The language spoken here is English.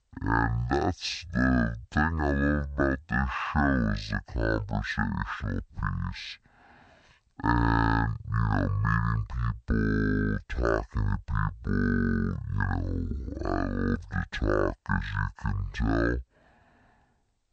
and that's the thing i love about this show is the conversational piece and you know meeting people talking to people you know i love to talk as you can tell